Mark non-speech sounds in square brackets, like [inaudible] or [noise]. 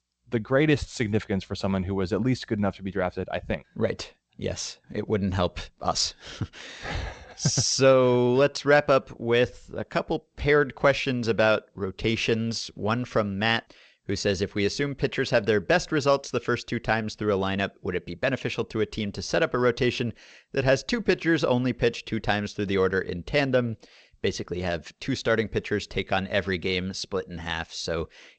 the greatest significance for someone who was at least good enough to be drafted i think right yes it wouldn't help us [laughs] [laughs] so let's wrap up with a couple paired questions about rotations. One from Matt, who says If we assume pitchers have their best results the first two times through a lineup, would it be beneficial to a team to set up a rotation that has two pitchers only pitch two times through the order in tandem? Basically, have two starting pitchers take on every game split in half. So,